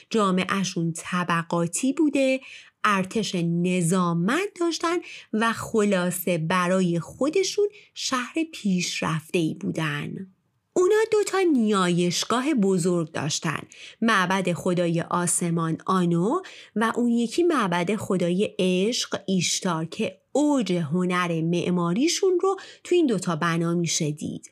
جامعهشون طبقاتی بوده ارتش نظامت داشتن و خلاصه برای خودشون شهر پیشرفته ای بودن. اونا دو تا نیایشگاه بزرگ داشتن معبد خدای آسمان آنو و اون یکی معبد خدای عشق ایشتار که اوج هنر معماریشون رو تو این دوتا بنا میشه دید